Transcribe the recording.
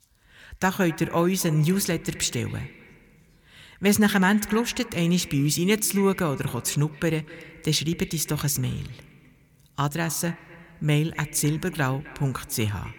Da könnt ihr uns ein Newsletter bestellen. Wenn es nach einem Moment gelustet, bei uns oder zu schnuppern, dann schreibt uns doch eine Mail. Adresse? Mail at